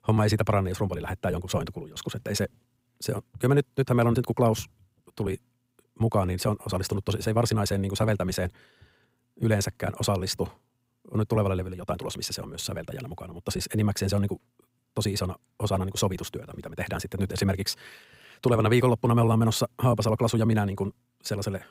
homma ei siitä paranne, jos rumpali lähettää jonkun sointukulun joskus, että ei se, se on, Kyllä me nyt, nythän meillä on, nyt kun Klaus tuli mukaan, niin se on osallistunut tosi, se ei varsinaiseen niin kuin säveltämiseen yleensäkään osallistu. On nyt tulevalle levylle jotain tulossa, missä se on myös säveltäjänä mukana, mutta siis enimmäkseen se on niin kuin tosi isona osana niin kuin sovitustyötä, mitä me tehdään sitten. Nyt esimerkiksi tulevana viikonloppuna me ollaan menossa Haapasaloklasu ja minä niin kuin sellaiselle